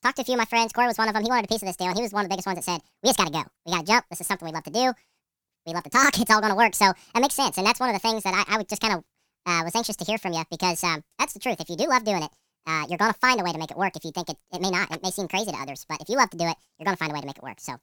Talk to a few of my friends. Corey was one of them. He wanted a piece of this deal and he was one of the biggest ones that said, we just gotta go. We gotta jump. This is something we love to do. We love to talk. It's all gonna work. So it makes sense. And that's one of the things that I, I would just kind of uh, was anxious to hear from you because um, that's the truth. If you do love doing it, uh, you're gonna find a way to make it work if you think it it may not it may seem crazy to others but if you love to do it you're going to find a way to make it work so